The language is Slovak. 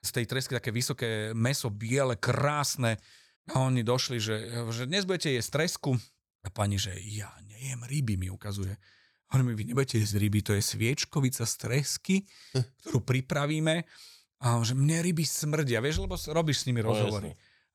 z tej tresky také vysoké meso, biele, krásne. A oni došli, že, že dnes budete jesť tresku. A pani, že ja nejem ryby, mi ukazuje. Oni mi vy, nebudete jesť ryby, to je sviečkovica stresky, ktorú pripravíme. A on že mne ryby smrdia, vieš, lebo robíš s nimi rozhovory.